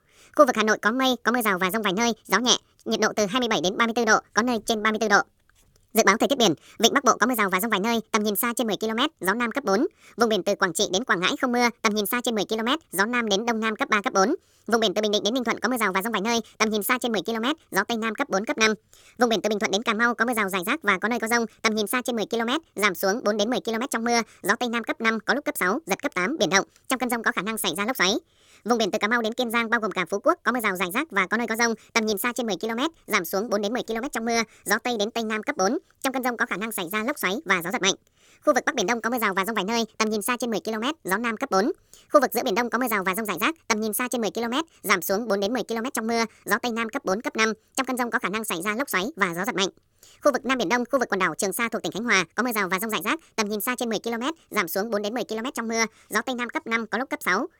Khu vực Hà Nội có mây, có mưa rào và rông vài nơi, gió nhẹ, nhiệt độ từ 27 đến 34 độ, có nơi trên 34 độ. Dự báo thời tiết biển, vịnh Bắc Bộ có mưa rào và rông vài nơi, tầm nhìn xa trên 10 km, gió Nam cấp 4. Vùng biển từ Quảng Trị đến Quảng Ngãi không mưa, tầm nhìn xa trên 10 km, gió Nam đến Đông Nam cấp 3, cấp 4. Vùng biển từ Bình Định đến Ninh Thuận có mưa rào và rông vài nơi, tầm nhìn xa trên 10 km, gió Tây Nam cấp 4, cấp 5. Vùng biển từ Bình Thuận đến Cà Mau có mưa rào rải rác và có nơi có rông, tầm nhìn xa trên 10 km, giảm xuống 4 đến 10 km trong mưa, gió Tây Nam cấp 5, có lúc cấp 6, giật cấp 8, biển động. Trong cơn rông có khả năng xảy ra lốc xoáy. Vùng biển từ Cà Mau đến Kiên Giang bao gồm cả Phú Quốc có mưa rào rải rác và có nơi có rông, tầm nhìn xa trên 10 km, giảm xuống 4 đến 10 km trong mưa, gió Tây đến Tây Nam cấp 4. Trong cơn rông có khả năng xảy ra lốc xoáy và gió giật mạnh. Khu vực Bắc Biển Đông có mưa rào và rông vài nơi, tầm nhìn xa trên 10 km, gió Nam cấp 4. Khu vực giữa Biển Đông có mưa rào và rông rải rác, tầm nhìn xa trên 10 km, giảm xuống 4 đến 10 km trong mưa, gió Tây Nam cấp 4, cấp 5. Trong cơn rông có khả năng xảy ra lốc xoáy và gió giật mạnh. Khu vực Nam Biển Đông, khu vực quần đảo Trường Sa thuộc tỉnh Khánh Hòa có mưa rào và rông rải rác, tầm nhìn xa trên 10 km, giảm xuống 4 đến 10 km trong mưa, gió Tây Nam cấp 5, có lốc cấp 6,